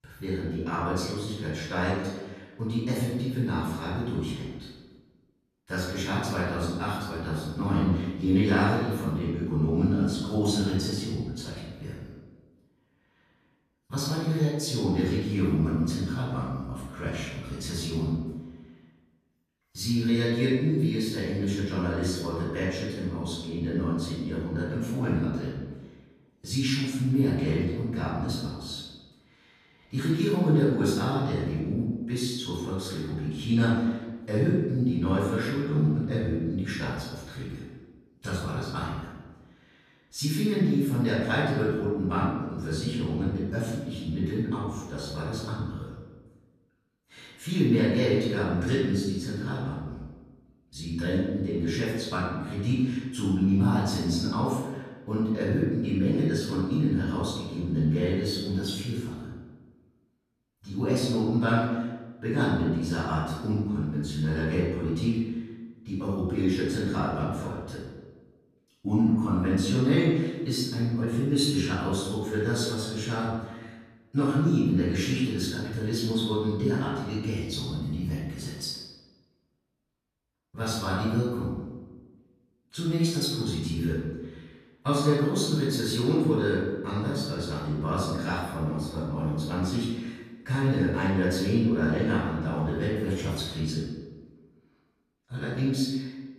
während die Arbeitslosigkeit steigt und die effektive Nachfrage durchhängt. Das geschah 2008, 2009, jene Jahre, die von den Ökonomen als große Rezession bezeichnet werden. Was war die Reaktion der Regierungen und Zentralbanken auf Crash und Rezession? Sie reagierten, wie es der englische Journalist Walter Batchett im ausgehenden 19. Jahrhundert empfohlen hatte. Sie schufen mehr Geld und gaben es aus. Die Regierungen der USA, der EU bis zur Volksrepublik China erhöhten die Neuverschuldung und erhöhten die Staatsaufträge. Das war das eine. Sie fingen die von der Pleite bedrohten Banken und Versicherungen mit öffentlichen Mitteln auf, das war das andere. Viel mehr Geld gaben drittens die Zentralbanken. Sie drängten den Geschäftsbanken Kredit zu Minimalzinsen auf und erhöhten die Menge des von ihnen herausgegebenen Geldes um das Vierfache. Die US Notenbank begann mit dieser Art unkonventioneller Geldpolitik, die Europäische Zentralbank folgte. Unkonventionell ist ein euphemistischer Ausdruck für das, was geschah. Noch nie in der Geschichte des Kapitalismus wurden derartige Geldsummen in die Welt gesetzt. Was war die Wirkung? Zunächst das Positive. Aus der großen Rezession wurde, anders als nach dem Börsenkrach von 1929, keine ein Jahrzehnt oder länger andauernde Weltwirtschaftskrise. Allerdings,